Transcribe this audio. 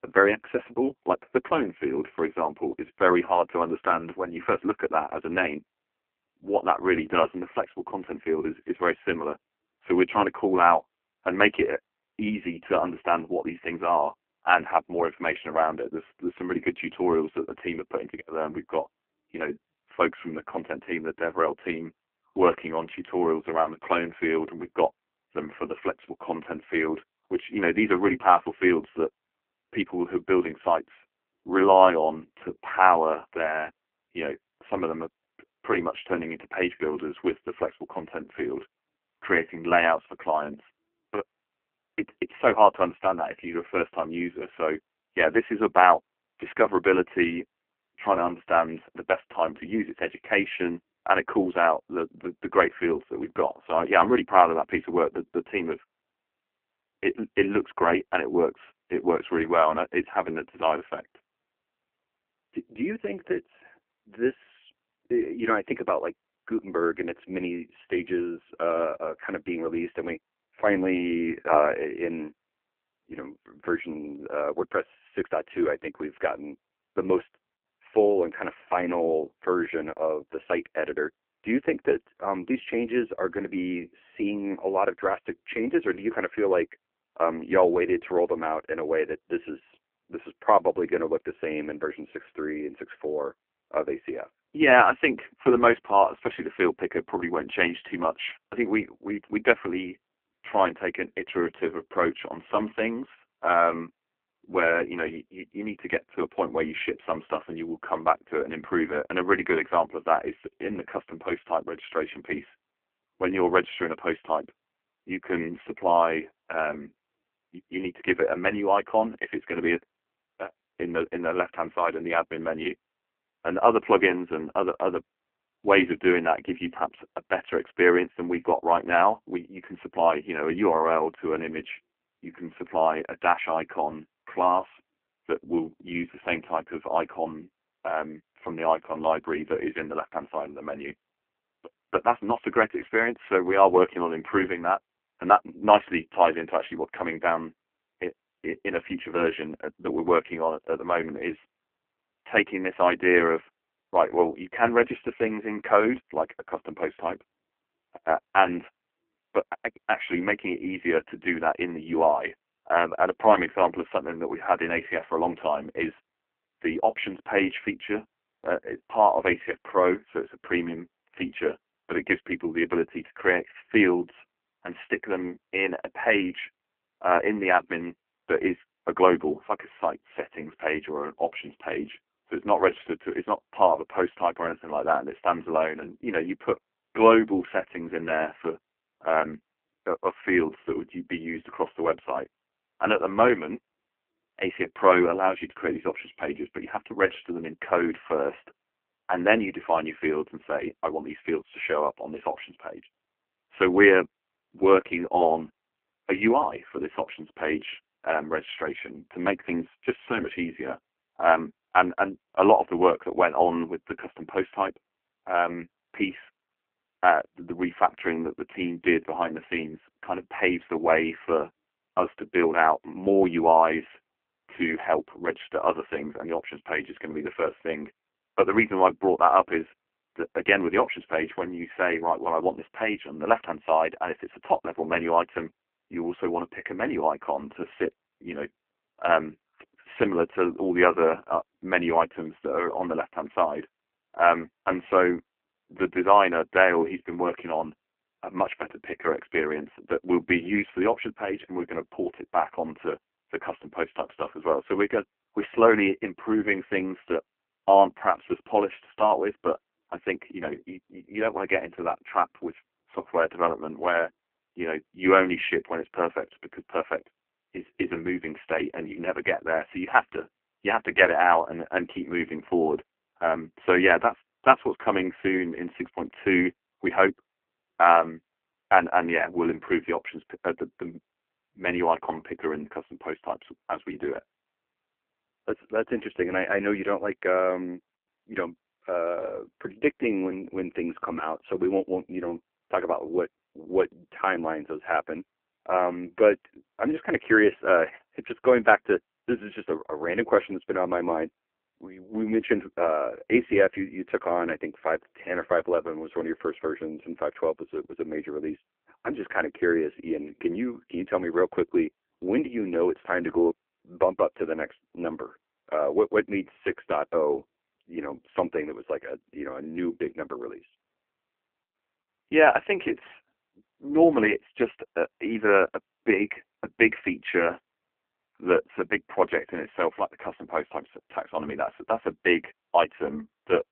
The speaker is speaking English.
very accessible like the clone field for example is very hard to understand when you first look at that as a name what that really does and the flexible content field is is very similar so we're trying to call out and make it easy to understand what these things are and have more information around it. There's, there's some really good tutorials that the team are putting together and we've got, you know, folks from the content team, the DevRel team working on tutorials around the clone field and we've got them for the flexible content field, which, you know, these are really powerful fields that people who are building sites rely on to power their, you know, some of them are p- pretty much turning into page builders with the flexible content field, creating layouts for clients. It, it's so hard to understand that if you're a first time user. So yeah, this is about discoverability, trying to understand the best time to use it's education, and it calls out the the, the great fields that we've got. So yeah, I'm really proud of that piece of work. The the team of it it looks great and it works it works really well and it's having the desired effect. Do Do you think that this you know I think about like Gutenberg and its many stages, uh, uh, kind of being released, and we finally uh, in you know version uh, wordpress 6.2 i think we've gotten the most full and kind of final version of the site editor do you think that um, these changes are going to be seeing a lot of drastic changes or do you kind of feel like um, y'all waited to roll them out in a way that this is this is probably going to look the same in version 6.3 and 6.4 of acf yeah i think for the most part especially the field picker probably won't change too much i think we we we definitely Try and take an iterative approach on some things, um, where you know you you need to get to a point where you ship some stuff, and you will come back to it and improve it. And a really good example of that is in the custom post type registration piece. When you're registering a post type, you can supply. Um, you, you need to give it a menu icon if it's going to be in the in the left hand side in the admin menu, and other plugins and other other. Ways of doing that give you perhaps a better experience than we've got right now we You can supply you know a URL to an image you can supply a dash icon class that will use the same type of icon um, from the icon library that is in the left hand side of the menu but, but that's not a great experience, so we are working on improving that and that nicely ties into actually what coming down in a future version that we're working on at the moment is taking this idea of right well you can register things in code like a custom post type uh, and but actually making it easier to do that in the ui uh, and a prime example of something that we've had in acf for a long time is the options page feature uh, it's part of acf pro so it's a premium feature but it gives people the ability to create fields and stick them in a page uh, in the admin that is a global it's like a site settings page or an options page so it's not registered to it's not part of a post type or anything like that and it stands alone and you know you put global settings in there for um, of fields that would be used across the website and at the moment acf pro allows you to create these options pages but you have to register them in code first and then you define your fields and say i want these fields to show up on this options page so we're working on a ui for this options page um, registration to make things just so much easier um, and and a lot of the work that went on with the custom post type um, piece, uh, the refactoring that the team did behind the scenes kind of paves the way for us to build out more UIs to help register other things. And the options page is going to be the first thing. But the reason why I brought that up is that again with the options page, when you say right, well I want this page on the left hand side, and if it's a top level menu item, you also want to pick a menu icon to sit, you know, um, similar to all the other. Uh, menu items that are on the left hand side um and so the designer Dale he's been working on a much better picker experience that will be used for the option page and we're going to port it back onto the custom post type stuff as well so we're going we're slowly improving things that aren't perhaps as polished to start with but i think you know you, you don't want to get into that trap with software development where you know you only ship when it's perfect because perfect is is a moving state and you never get there so you have to you have to get it out and, and keep moving forward um, so yeah that's that's what's coming soon in 6.2 we hope um, and and yeah we'll improve the options uh, the the menu icon picker and the custom post types as we do it that's that's interesting and i, I know you don't like um, you know uh, predicting when when things come out so we won't will you know talk about what what timelines those happen um, but i'm just kind of curious uh, just going back to this is just a, a random question that's been on my mind. We, we mentioned uh, ACF. You, you took on, I think, five ten or five eleven was one of your first versions, and five twelve was a, was a major release. I'm just kind of curious, Ian. Can you can you tell me real quickly when do you know it's time to go bump up to the next number? Uh, what what made six you know, something that was like a you know a new big number release? Yeah, I think it's normally it's just a, either a big a big feature that's a big project in itself like the custom post types taxonomy that's that's a big item that